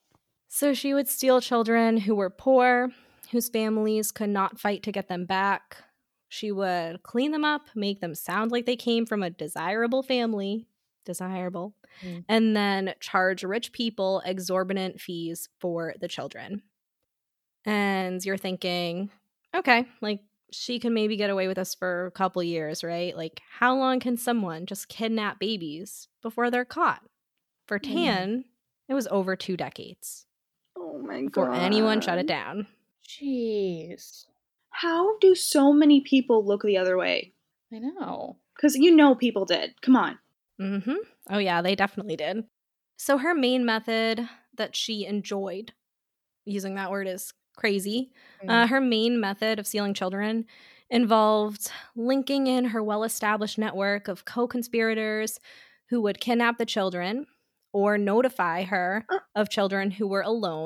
So she would steal children who were poor, whose families could not fight to get them back. She would clean them up, make them sound like they came from a desirable family, desirable, mm. and then charge rich people exorbitant fees for the children. And you're thinking, okay, like, she can maybe get away with us for a couple of years, right? Like how long can someone just kidnap babies before they're caught? For Tan, Man. it was over two decades. Oh my before god. For anyone, shut it down. Jeez. How do so many people look the other way? I know. Cause you know people did. Come on. Mm-hmm. Oh yeah, they definitely did. So her main method that she enjoyed using that word is Crazy. Uh, her main method of stealing children involved linking in her well established network of co conspirators who would kidnap the children or notify her of children who were